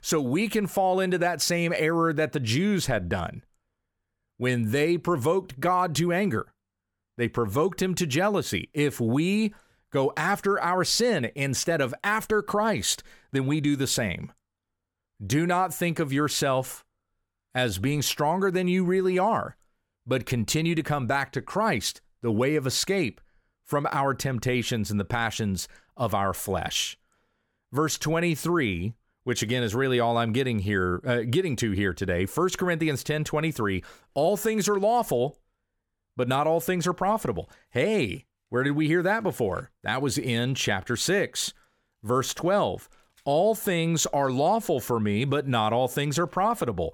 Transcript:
So we can fall into that same error that the Jews had done when they provoked God to anger. They provoked Him to jealousy. If we go after our sin instead of after Christ, then we do the same. Do not think of yourself as being stronger than you really are, but continue to come back to Christ the way of escape from our temptations and the passions of our flesh verse 23 which again is really all i'm getting here uh, getting to here today 1 corinthians 10, 23, all things are lawful but not all things are profitable hey where did we hear that before that was in chapter 6 verse 12 all things are lawful for me but not all things are profitable